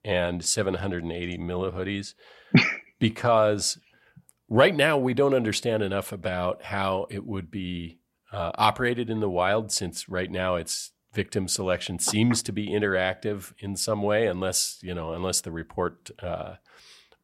and 780 milli hoodies because. right now we don't understand enough about how it would be uh, operated in the wild since right now it's victim selection seems to be interactive in some way unless you know unless the report uh,